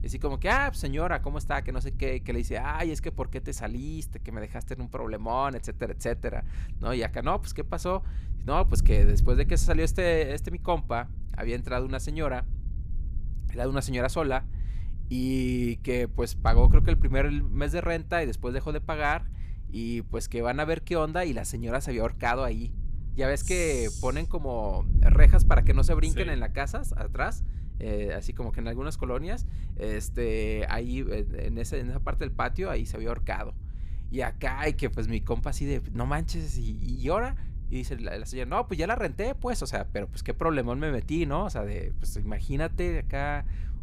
Y así como que, ah, señora, ¿cómo está? Que no sé qué, que le dice, ay, es que ¿por qué te saliste? Que me dejaste en un problemón, etcétera, etcétera. ¿No? Y acá no, pues ¿qué pasó? No, pues que después de que salió este, este mi compa, había entrado una señora, era una señora sola, y que pues pagó creo que el primer mes de renta y después dejó de pagar, y pues que van a ver qué onda, y la señora se había ahorcado ahí. Ya ves que ponen como rejas para que no se brinquen sí. en las casas atrás, eh, así como que en algunas colonias, este, ahí en, ese, en esa parte del patio, ahí se había ahorcado. Y acá hay que, pues, mi compa así de, no manches, y, y llora. Y dice la, la señora, no, pues ya la renté, pues, o sea, pero pues qué problemón me metí, ¿no? O sea, de, pues, imagínate acá